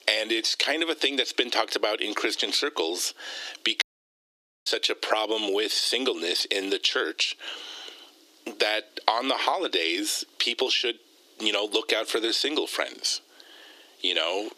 And it's kind of a thing that's been talked about in Christian circles because there's such a problem with singleness in the church that on the holidays, people should, you know, look out for their single friends, you know